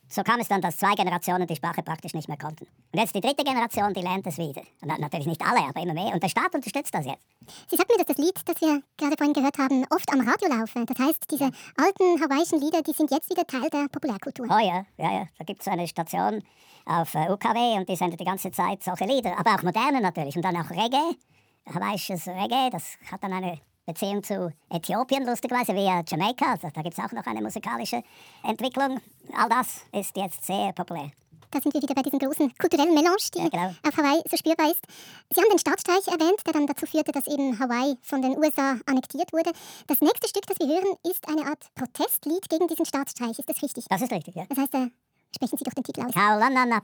so kam es dann, dass zwei Generationen die Sprache praktisch nicht mehr konnten. Und jetzt die dritte Generation, die lernt es wieder. Und natürlich nicht alle, aber immer mehr. Und der Staat unterstützt das jetzt. Sie sagt mir, dass das Lied, das wir gerade vorhin gehört haben, oft am Radio laufe. Das heißt, diese ja. alten hawaiischen Lieder, die sind jetzt wieder Teil der Populärkultur. Oh ja, ja, ja. Da gibt es eine Station, auf UKW und die sendet die ganze Zeit solche Lieder, aber auch moderne natürlich und dann auch Reggae, hawaiisches Reggae, das hat dann eine Beziehung zu Äthiopien lustigerweise, wie ja, Jamaika, also, da gibt es auch noch eine musikalische Entwicklung, all das ist jetzt sehr populär. Da sind wir wieder bei diesem großen kulturellen Melange, die ja, genau. auf Hawaii so spürbar ist. Sie haben den Staatsstreich erwähnt, der dann dazu führte, dass eben Hawaii von den USA annektiert wurde. Das nächste Stück, das wir hören, ist eine Art Protestlied gegen diesen Staatsstreich, ist das richtig? Das ist richtig, ja. Das heißt äh, sprechen Sie doch den Titel aus. Kaulana